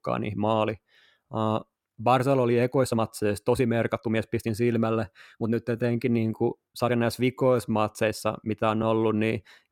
niin maali. Uh, Barsa oli ekoissa matseissa tosi merkattu mies pistin silmälle, mutta nyt jotenkin niin sarjan näissä vikoissa matseissa, mitä on ollut, niin